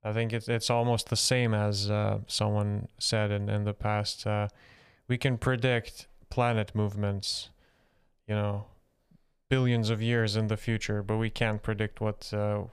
I think it's it's almost the same as uh someone said in, in the past. uh We can predict planet movements, you know, billions of years in the future, but we can't predict what